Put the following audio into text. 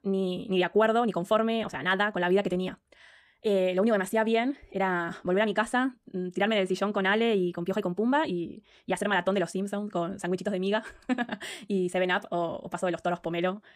ni, ni de acuerdo ni conforme, o sea, nada con la vida que tenía. Eh, lo único que me hacía bien era volver a mi casa, tirarme en el sillón con Ale y con Pioja y con Pumba y, y hacer maratón de los Simpsons con sándwichitos de miga y Seven Up o, o paso de los toros pomelo